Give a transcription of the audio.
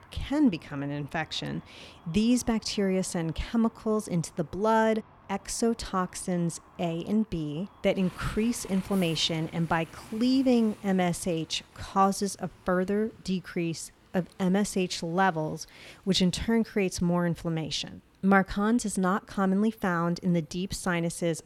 can become an infection. These bacteria send chemicals into the blood. Exotoxins A and B that increase inflammation and by cleaving MSH causes a further decrease of MSH levels, which in turn creates more inflammation. Marcon's is not commonly found in the deep sinuses